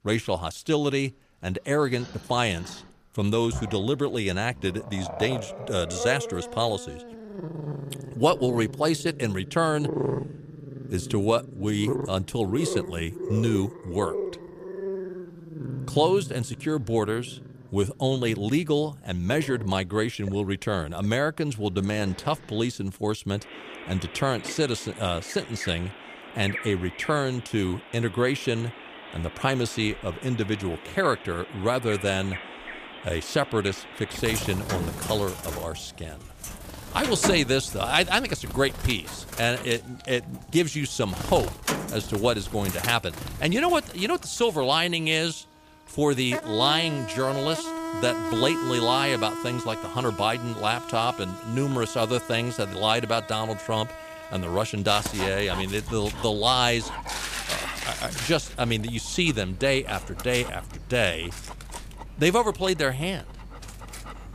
racial hostility, and arrogant defiance from those who deliberately enacted these dang- uh, disastrous policies. What will replace it in return is to what we until recently knew worked closed and secure borders. With only legal and measured migration, will return. Americans will demand tough police enforcement, and deterrent citizen, uh, sentencing, and a return to integration and the primacy of individual character rather than a separatist fixation on the color of our skin. I will say this, though: I, I think it's a great piece, and it it gives you some hope as to what is going to happen. And you know what? You know what the silver lining is for the lying journalists that blatantly lie about things like the hunter biden laptop and numerous other things that lied about donald trump and the russian dossier i mean the, the lies uh, are just i mean you see them day after day after day they've overplayed their hand.